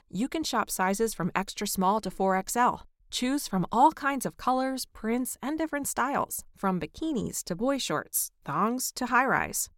You can shop sizes from extra small to 4XL. Choose from all kinds of colors, prints, and different styles, from bikinis to boy shorts, thongs to high rise.